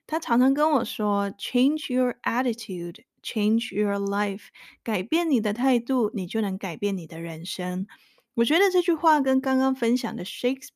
他常常跟我说：“Change your attitude, change your life. 改变你的态度，你就能改变你的人生。”我觉得这句话跟刚刚分享的